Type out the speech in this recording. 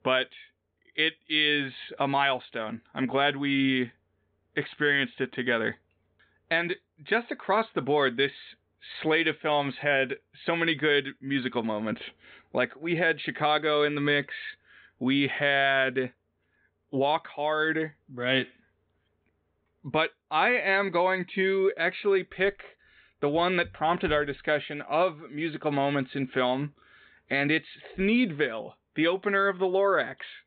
but it is a milestone. I'm glad we experienced it together. And just across the board, this. Slate of films had so many good musical moments. Like we had Chicago in the mix, we had Walk Hard. Right. But I am going to actually pick the one that prompted our discussion of musical moments in film, and it's Thneedville, the opener of The Lorax.